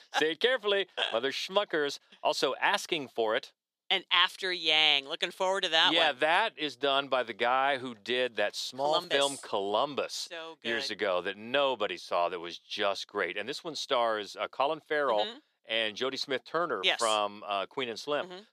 say it carefully mother schmuckers also asking for it and after Yang, looking forward to that. Yeah, one. Yeah, that is done by the guy who did that small Columbus. film Columbus so years ago that nobody saw that was just great. And this one stars uh, Colin Farrell mm-hmm. and Jodie Smith Turner yes. from uh, Queen and Slim. Mm-hmm.